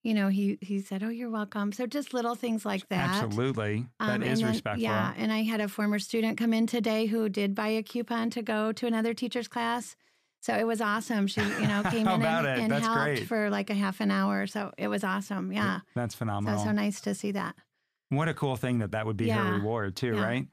you know, he he said, Oh, you're welcome. So just little things like that. Absolutely. That um, is and then, respectful. Yeah. And I had a former student come in today who did buy a coupon to go to another teacher's class. So it was awesome. She, you know, came in about and, it? and helped great. for like a half an hour. So it was awesome. Yeah, that's phenomenal. So, so nice to see that. What a cool thing that that would be her yeah. reward too, yeah. right?